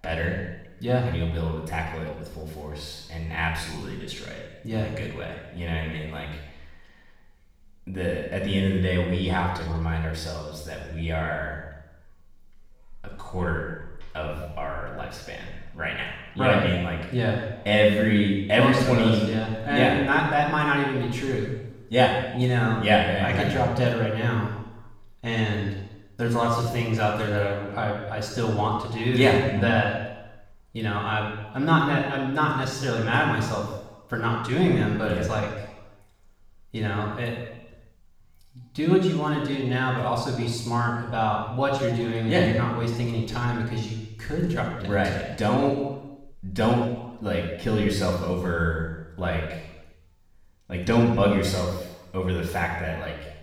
better yeah and you'll be able to tackle it with full force and absolutely destroy it yeah. in a good way you know what i mean like the at the end of the day we have to remind ourselves that we are a quarter of our lifespan right now yeah. right, right i mean like yeah every every Most 20 of us, yeah and, yeah and that that might not even be true yeah, you know. Yeah, yeah. Exactly. I could drop dead right now, and there's lots of things out there that I I, I still want to do. Yeah, mm-hmm. that you know I I'm not ne- I'm not necessarily mad at myself for not doing them, but yeah. it's like, you know, it. Do what you want to do now, but also be smart about what you're doing. and yeah. you're not wasting any time because you could drop dead right. today. Don't don't like kill yourself over like. Like don't bug yourself over the fact that like